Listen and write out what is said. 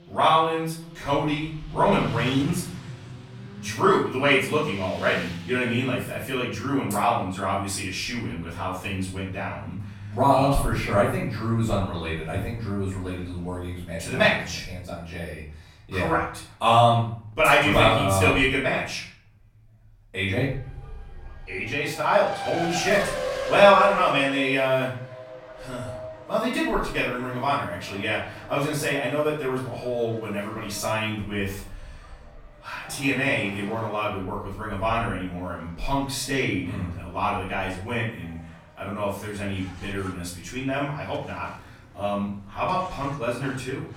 Rollins, Cody, Roman Reigns. Drew, the way it's looking already, you know what I mean. Like, I feel like Drew and Rollins are obviously a shoe in with how things went down. Rollins um, for sure. I think Drew is unrelated. I think Drew is related to the War Games match. To the match, hands on Jay. Yeah. Correct. Um, but I do think about, uh, he'd still be a good match. AJ. AJ Styles. Holy shit. Well, I don't know, man. They. uh huh. Well, they did work together in Ring of Honor, actually. Yeah, I was gonna say. I know that there was the whole when everybody signed with. TNA they weren't allowed to work with Ring of Honor anymore, and Punk stayed, mm. and a lot of the guys went. and I don't know if there's any bitterness between them. I hope not. Um, how about Punk Lesnar too?